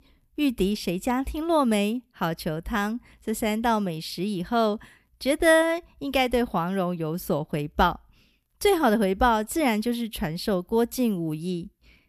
、玉笛谁家听落梅、好球汤这三道美食以后，觉得应该对黄蓉有所回报。最好的回报，自然就是传授郭靖武艺。